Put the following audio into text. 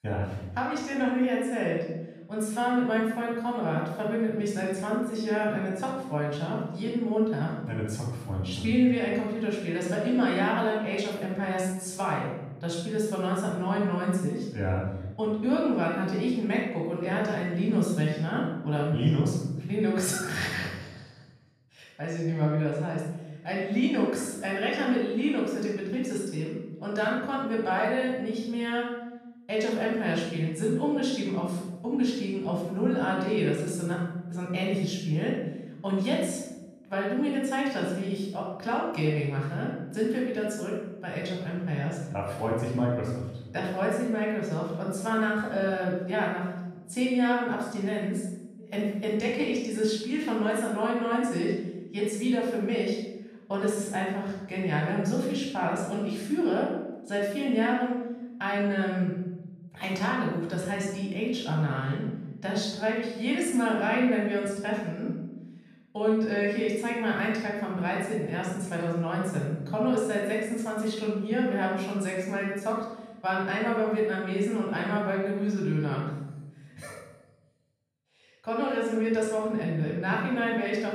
ja. habe ich dir noch nicht erzählt. Und zwar mit meinem Freund Konrad verbindet mich seit 20 Jahren eine Zockfreundschaft. Jeden Montag eine Zockfreundschaft. spielen wir ein Computerspiel. Das war immer jahrelang Age of Empires 2. Das Spiel ist von 1999. Ja. Und irgendwann hatte ich ein Macbook und er hatte einen Linus-Rechner. Oder Linus? Linux. Ich weiß ich nicht mal, wie das heißt. Ein Linux, ein Rechner mit Linux, mit dem Betriebssystem. Und dann konnten wir beide nicht mehr Age of Empires spielen, sind umgestiegen auf, umgestiegen auf 0 AD. Das ist so, eine, so ein ähnliches Spiel. Und jetzt, weil du mir gezeigt hast, wie ich Cloud Gaming mache, sind wir wieder zurück bei Age of Empires. Da freut sich Microsoft. Da freut sich Microsoft. Und zwar nach, äh, ja, nach zehn Jahren Abstinenz ent- entdecke ich dieses Spiel von 1999, Jetzt wieder für mich. Und es ist einfach genial. Wir haben so viel Spaß. Und ich führe seit vielen Jahren ein, ähm, ein Tagebuch, das heißt Die Age Annalen. Da streibe ich jedes Mal rein, wenn wir uns treffen. Und äh, hier, ich zeige mal einen Eintrag vom 13.01.2019. Conno ist seit 26 Stunden hier. Wir haben schon sechsmal gezockt, waren einmal beim Vietnamesen und einmal beim Gemüsedöner. Conno resümiert das Wochenende. Im Nachhinein wäre ich